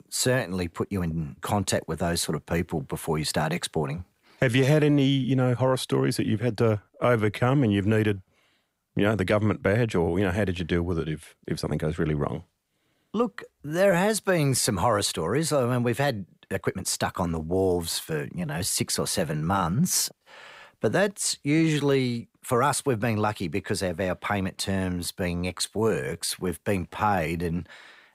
certainly put you in contact with those sort of people before you start exporting. Have you had any, you know, horror stories that you've had to overcome and you've needed, you know, the government badge or, you know, how did you deal with it if, if something goes really wrong? Look, there has been some horror stories. I mean, we've had equipment stuck on the wharves for, you know, six or seven months, but that's usually... For us, we've been lucky because of our payment terms being ex works, we've been paid, and